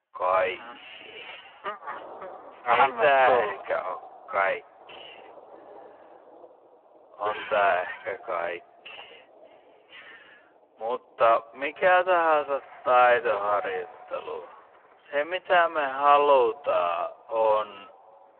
kaikki. Ei tämä ehkä ole kaikki. On tämä ehkä kaikki. Mutta mikä tahansa taitoharjoittelu. Se, mitä me halutaan, on